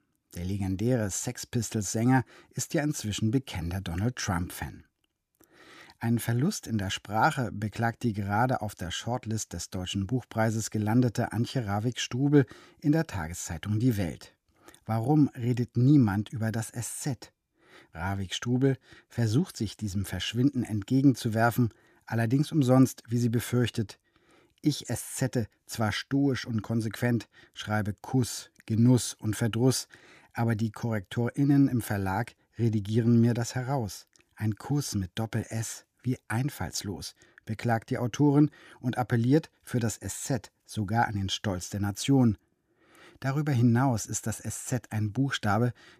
Der legendäre pistols sänger ist ja inzwischen bekennender Donald Trump-Fan. Ein Verlust in der Sprache beklagt die gerade auf der Shortlist des Deutschen Buchpreises gelandete Antje Ravik Strubel in der Tageszeitung Die Welt. Warum redet niemand über das SZ? Ravik Strubel versucht sich diesem Verschwinden entgegenzuwerfen, allerdings umsonst, wie sie befürchtet. Ich, SZ, zwar stoisch und konsequent, schreibe Kuss, Genuss und Verdruss, aber die KorrektorInnen im Verlag redigieren mir das heraus. Ein Kuss mit Doppel-S wie einfallslos, beklagt die Autorin und appelliert für das SZ sogar an den Stolz der Nation. Darüber hinaus ist das SZ ein Buchstabe,